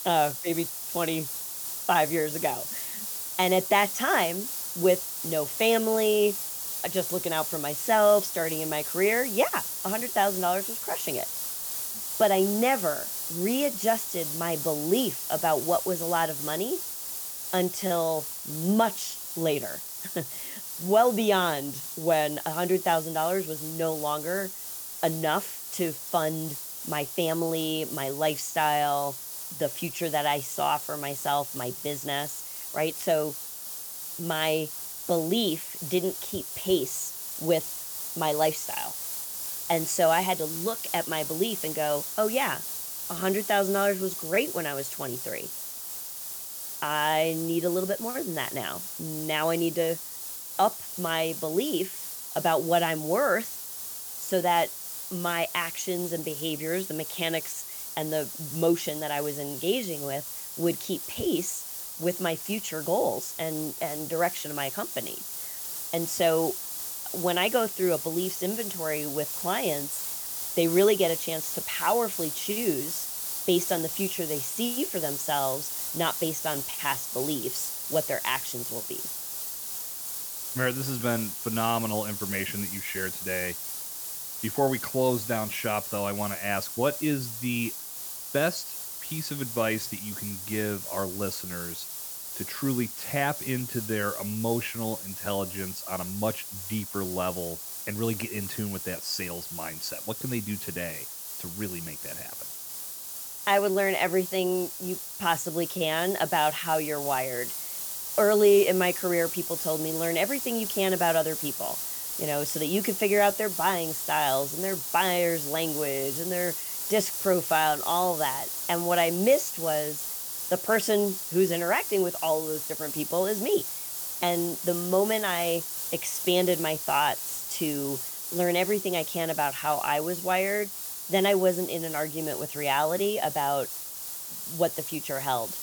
uh, maybe 25 years ago. And at that time, with no family, just looking out for myself, starting in my career, yeah, $100,000 was crushing it. But I never readjusted my belief about what was a lot of money until much later. Well, beyond when $100,000 was no longer enough to fund my family, my lifestyle, the future that I saw for myself, my business, right? So my belief didn't keep pace with my lifestyle. And so I had to look at my belief and go, oh, yeah, $100,000 was great when I was 23. I need a little bit more than that now. Now I need to up my belief about what I'm worth so that my actions and behaviors, the mechanics and the motion that I was engaging with would keep pace with my future goals and and direction of my company. And so when I go through a beliefs inventory with clients, they really get a chance to powerfully choose Based on the future they see for themselves, not based on past beliefs, what their actions will be. Meredith, this has been phenomenal information that you shared today. Before we close down shop, though, I want to ask what is the best piece of advice that you can give our listeners to truly tap into their emotional intelligence on a much deeper level and really get in tune with that sales mindset? What can they do today to really make that happen? I would learn everything you possibly can about how you're wired. Early in my career, people told me, learn everything you can about other people, you know, so that you can figure out their buying styles and their buyer's language and their disc profile and all of that. And what I missed was the person who's interacting with all of those different people is me. And the moment I expanded my thoughts to learn everything I can about how I was wired. Then I wasn't in an argument with reality about what the future held